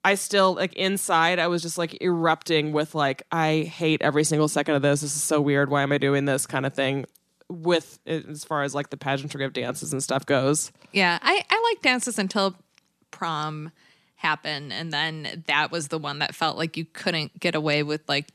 i still like inside i was just like erupting with like i hate every single second of this this is so weird why am i doing this kind of thing with as far as like the pageantry of dances and stuff goes yeah i, I like dances until prom happened and then that was the one that felt like you couldn't get away with like